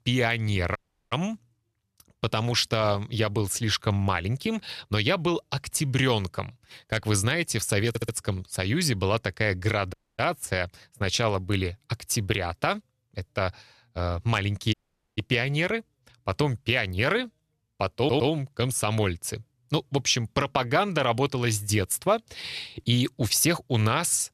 пионером, потому что я был слишком маленьким, но я был октябренком. Как вы знаете, в Советском Союзе была такая градация. Сначала были октябрята. Это э, маленькие пионеры, потом пионеры потом комсомольцы ну в общем пропаганда работала с детства и у всех у нас